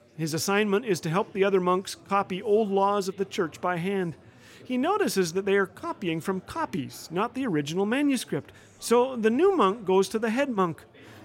His assignment is to help the other monks copy old laws of the church by hand. He notices that they are copying from copies, not the original manuscript. So the new monk goes to the head monk.